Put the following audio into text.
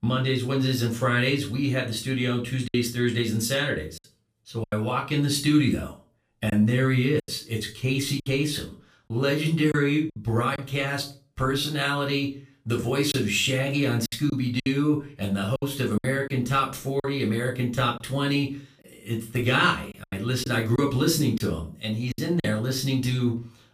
Mondays, Wednesdays, and Fridays. We had the studio Tuesdays, Thursdays, and Saturdays. So I walk in the studio and there he is. It's Casey Kasem, legendary broadcast personality, the voice of Shaggy on Scooby-Doo and the host of American Top 40, American top 20, it's the guy. I listen, I grew up listening to him and he's in there listening to